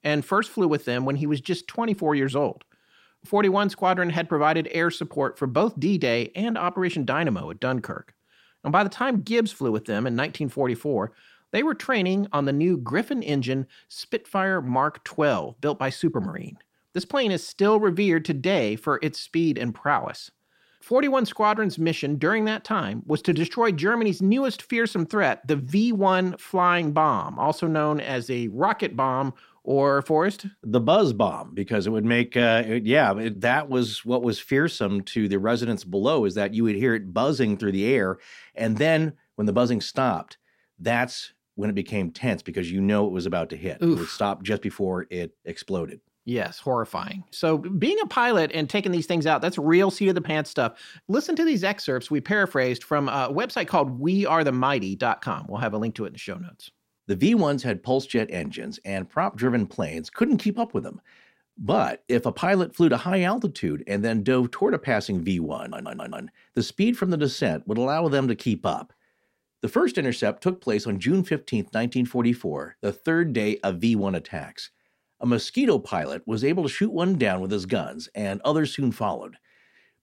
and first flew with them when he was just 24 years old. 41 Squadron had provided air support for both D Day and Operation Dynamo at Dunkirk. And by the time Gibbs flew with them in 1944, they were training on the new Griffin engine Spitfire Mark 12 built by Supermarine. This plane is still revered today for its speed and prowess. 41 Squadron's mission during that time was to destroy Germany's newest fearsome threat, the V 1 flying bomb, also known as a rocket bomb or forest? The buzz bomb, because it would make, uh, it, yeah, it, that was what was fearsome to the residents below is that you would hear it buzzing through the air. And then when the buzzing stopped, that's when it became tense because you know it was about to hit. Oof. It would stop just before it exploded. Yes, horrifying. So, being a pilot and taking these things out, that's real seat of the pants stuff. Listen to these excerpts we paraphrased from a website called WeAreTheMighty.com. We'll have a link to it in the show notes. The V 1s had pulse jet engines and prop driven planes couldn't keep up with them. But if a pilot flew to high altitude and then dove toward a passing V 1, the speed from the descent would allow them to keep up. The first intercept took place on June 15, 1944, the third day of V 1 attacks. A mosquito pilot was able to shoot one down with his guns, and others soon followed.